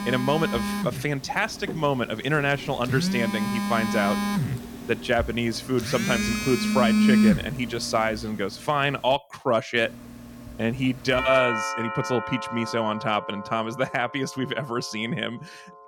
in a moment of a fantastic moment of international understanding he finds out that japanese food sometimes includes fried chicken and he just sighs and goes fine i'll crush it and he does and he puts a little peach miso on top and tom is the happiest we've ever seen him